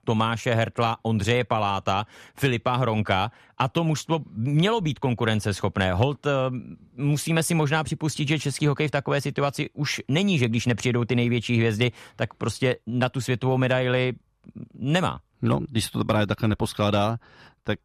Tomáše Hertla, Ondřeje Paláta, Filipa Hronka. A to mužstvo mělo být konkurenceschopné. Hold, musíme si možná připustit, že český hokej v takové situaci už není, že když nepřijdou ty největší hvězdy, tak prostě na tu světovou medaili nemá. No, když se to právě takhle neposkládá,